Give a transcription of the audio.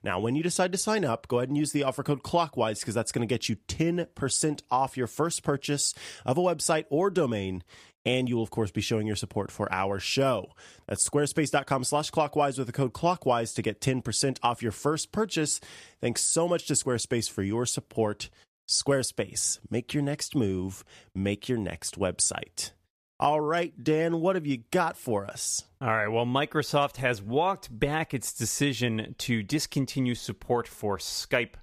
Now, when you decide to sign up, go ahead and use the offer code clockwise because that's going to get you 10% off your first purchase of a website or domain. And you will of course be showing your support for our show. That's squarespace.com slash clockwise with the code clockwise to get 10% off your first purchase. Thanks so much to Squarespace for your support. Squarespace, make your next move, make your next website. Alright, Dan, what have you got for us? Alright, well, Microsoft has walked back its decision to discontinue support for Skype